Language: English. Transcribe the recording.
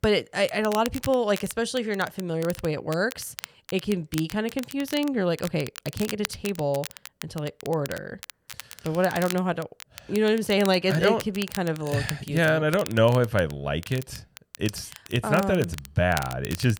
but it I, and a lot of people like especially if you're not familiar with the way it works it can be kind of confusing you're like okay i can't get a table until i order but what i don't know how to you know what i'm saying like it, it could be kind of a little confusing yeah and i don't know if i like it it's it's um, not that it's bad. It's just